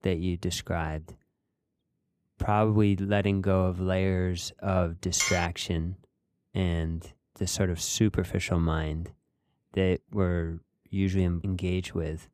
that you described probably letting go of layers of distraction and the sort of superficial mind that we're usually engaged with